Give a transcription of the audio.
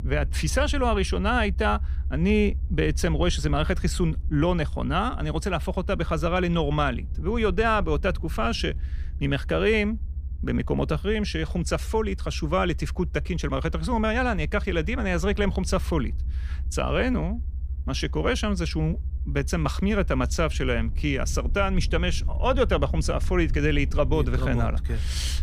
והתפיסה שלו הראשונה הייתה, אני בעצם רואה שזו מערכת חיסון לא נכונה, אני רוצה להפוך אותה בחזרה לנורמלית. והוא יודע באותה תקופה שממחקרים, במקומות אחרים, שחומצה פולית חשובה לתפקוד תקין של מערכת החיזון. הוא אומר, יאללה, אני אקח ילדים, אני אזריק להם חומצה פולית. לצערנו, מה שקורה שם זה שהוא בעצם מחמיר את המצב שלהם, כי הסרטן משתמש עוד יותר בחומצה הפולית כדי להתרבות יתרבות, וכן ב- הלאה.